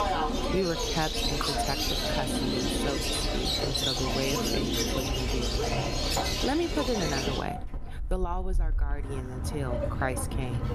We were kept in protective custody, so to speak, until the way of faith was revealed. Let me put it another way the law was our guardian until Christ came.